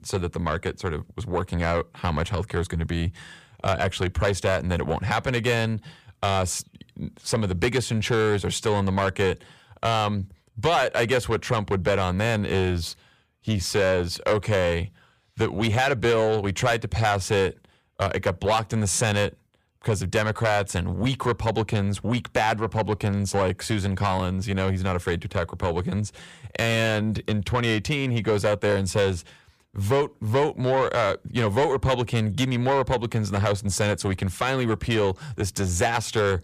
so that the market sort of was working out how much healthcare is going to be uh, actually priced at and that it won't happen again. Uh, some of the biggest insurers are still on the market. Um, but I guess what Trump would bet on then is he says, okay, that we had a bill, we tried to pass it, uh, it got blocked in the Senate because of Democrats and weak Republicans, weak bad Republicans like Susan Collins. You know he's not afraid to attack Republicans. And in twenty eighteen, he goes out there and says, "Vote, vote more. Uh, you know, vote Republican. Give me more Republicans in the House and Senate so we can finally repeal this disaster